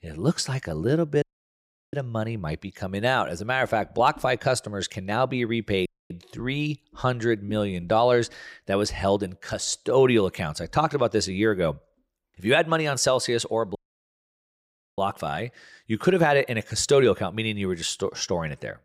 it looks like a little bit of money might be coming out. As a matter of fact, BlockFi customers can now be repaid $300 million that was held in custodial accounts. I talked about this a year ago. If you had money on Celsius or BlockFi, you could have had it in a custodial account, meaning you were just st- storing it there.